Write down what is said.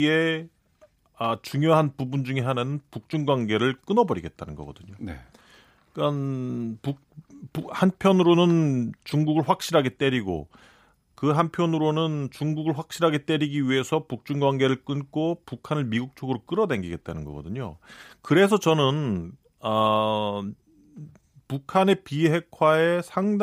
중요한 부분 중에 하나는 북중 관계를 끊어버리겠다는 거거든요. 네, 그까북 그러니까 한편으로는 중국을 확실하게 때리고 그 한편으로는 중국을 확실하게 때리기 위해서 북중 관계를 끊고 북한을 미국 쪽으로 끌어당기겠다는 거거든요. 그래서 저는 어, 북한의 비핵화에